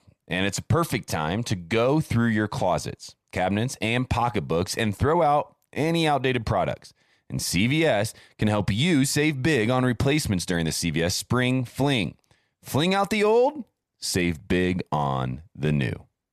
and it's a perfect time to go through your closets, cabinets, and pocketbooks and throw out any outdated products. And CVS can help you save big on replacements during the CVS spring fling. Fling out the old, save big on the new.